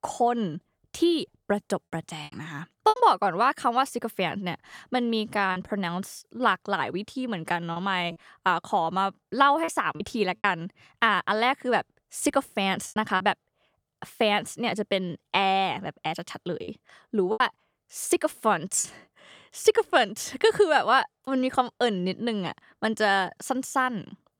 คนที่ประจบประแจงนะคะต้องบอกก่อนว่าคำว่า s ิก o เฟ a n t เนี่ยมันมีการ p ronounce หลากหลายวิธีเหมือนกันเนาะไม่ขอมาเล่าให้สามวิธีและกันอ่าอันแรกคือแบบ s ิก o เฟ a n ์นะคะแบบ Fans เนี่ยจะเป็นแอรแบบแอจะชัดเลยหรือว่า s ิก o p h น n ์ซิกาเฟนก็คือแบบว่ามันมีความเอ่นนิดนึงอะ่ะมันจะสั้นๆ